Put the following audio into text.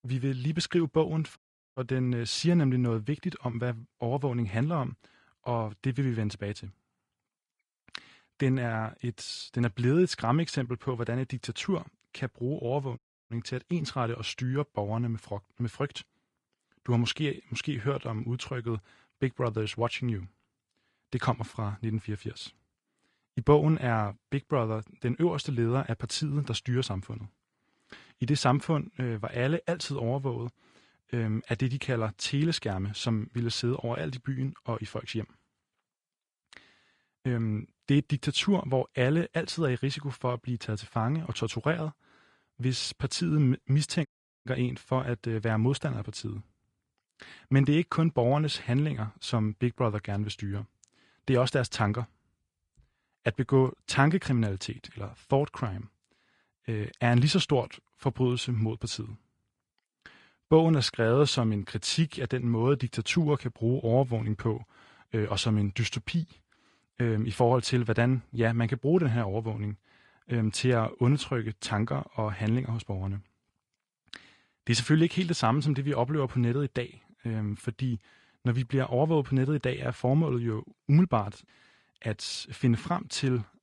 Vi vil lige beskrive bogen, for den siger nemlig noget vigtigt om, hvad overvågning handler om, og det vil vi vende tilbage til. Den er, et, den er blevet et eksempel på, hvordan et diktatur kan bruge overvågning til at ensrette og styre borgerne med, frok, med frygt. Du har måske måske hørt om udtrykket Big Brother is Watching You. Det kommer fra 1984. I bogen er Big Brother den øverste leder af partiet, der styrer samfundet. I det samfund øh, var alle altid overvåget øh, af det, de kalder teleskærme, som ville sidde overalt i byen og i folks hjem. Øh, det er et diktatur, hvor alle altid er i risiko for at blive taget til fange og tortureret, hvis partiet mistænker en for at være modstander af partiet. Men det er ikke kun borgernes handlinger, som Big Brother gerne vil styre. Det er også deres tanker. At begå tankekriminalitet, eller thought crime, er en lige så stort forbrydelse mod partiet. Bogen er skrevet som en kritik af den måde, diktaturer kan bruge overvågning på, og som en dystopi, i forhold til, hvordan ja, man kan bruge den her overvågning øhm, til at undertrykke tanker og handlinger hos borgerne. Det er selvfølgelig ikke helt det samme som det, vi oplever på nettet i dag, øhm, fordi når vi bliver overvåget på nettet i dag, er formålet jo umiddelbart at finde frem til,